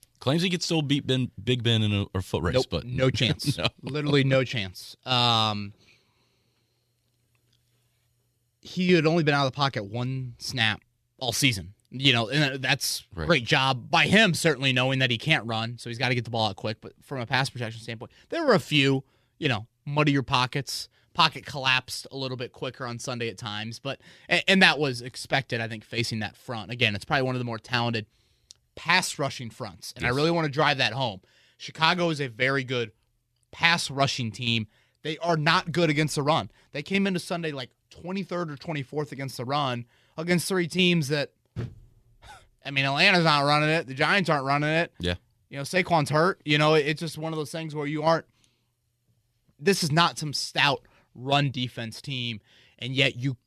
Claims he could still beat ben, Big Ben in a foot race, nope. but no, no chance. no. Literally, no chance. Um, he had only been out of the pocket one snap all season you know and that's a great right. job by him certainly knowing that he can't run so he's got to get the ball out quick but from a pass protection standpoint there were a few you know muddier pockets pocket collapsed a little bit quicker on Sunday at times but and, and that was expected i think facing that front again it's probably one of the more talented pass rushing fronts and yes. i really want to drive that home chicago is a very good pass rushing team they are not good against the run they came into sunday like 23rd or 24th against the run against three teams that I mean, Atlanta's not running it. The Giants aren't running it. Yeah. You know, Saquon's hurt. You know, it's just one of those things where you aren't. This is not some stout run defense team, and yet you